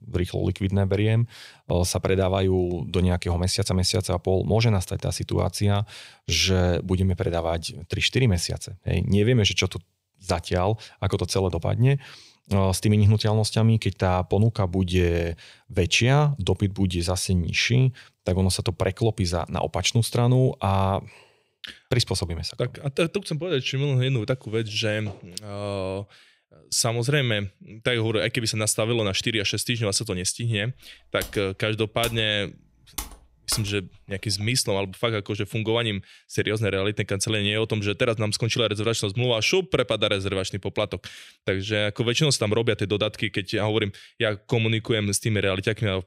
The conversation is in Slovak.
rýchlo likvidné beriem, sa predávajú do nejakého mesiaca, mesiaca a pol, môže nastať tá situácia, že budeme predávať 3-4 mesiace. Hej. Nevieme, že čo to zatiaľ, ako to celé dopadne s tými nehnuteľnosťami, keď tá ponuka bude väčšia, dopyt bude zase nižší, tak ono sa to preklopí za, na opačnú stranu a prispôsobíme sa. Tak, a to, a to chcem povedať, či mám jednu takú vec, že e, samozrejme, tak hovorí, aj keby sa nastavilo na 4 až 6 týždňov a sa to nestihne, tak každopádne myslím, že nejakým zmyslom alebo fakt ako, že fungovaním serióznej realitnej kancelárie nie je o tom, že teraz nám skončila rezervačná zmluva a šup, prepadá rezervačný poplatok. Takže ako väčšinou sa tam robia tie dodatky, keď ja hovorím, ja komunikujem s tými realitákmi a